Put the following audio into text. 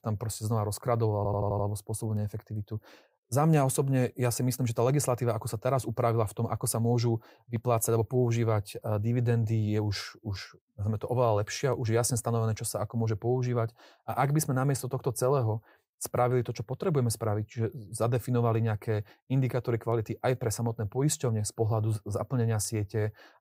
tam proste znova rozkradol alebo spôsobil neefektivitu. Za mňa osobne, ja si myslím, že tá legislatíva, ako sa teraz upravila v tom, ako sa môžu vyplácať alebo používať dividendy, je už, už ja znamená to oveľa lepšia, už je jasne stanovené, čo sa ako môže používať. A ak by sme namiesto tohto celého spravili to, čo potrebujeme spraviť, čiže zadefinovali nejaké indikátory kvality aj pre samotné poisťovne z pohľadu zaplnenia siete